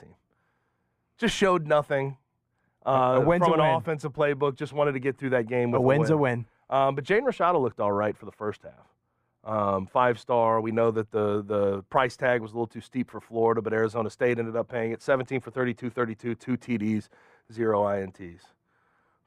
Just showed nothing to uh, an win. offensive playbook, just wanted to get through that game. With a win's a win. A win. Um, but Jaden Rashada looked all right for the first half. Um, five star. We know that the the price tag was a little too steep for Florida, but Arizona State ended up paying it. Seventeen for 32-32, thirty-two, two TDs, zero INTs.